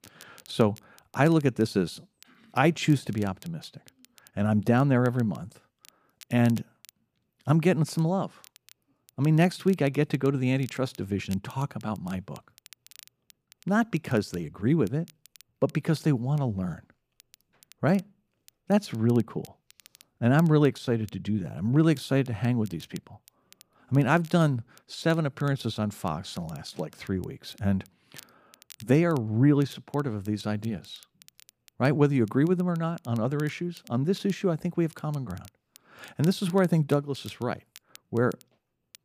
So I look at this as I choose to be optimistic. And I'm down there every month and I'm getting some love. I mean, next week I get to go to the antitrust division and talk about my book. Not because they agree with it, but because they want to learn, right? That's really cool and i'm really excited to do that. i'm really excited to hang with these people. i mean, i've done seven appearances on fox in the last like three weeks. and they are really supportive of these ideas. right, whether you agree with them or not. on other issues, on this issue, i think we have common ground. and this is where i think douglas is right. where